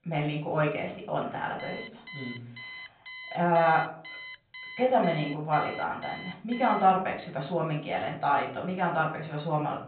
meillä niinku oikeasti on täällä töissä. Mm. Öö, ketä me niinku valitaan tänne? Mikä on tarpeeksi hyvä suomen kielen taito? Mikä on tarpeeksi hyvä suoma,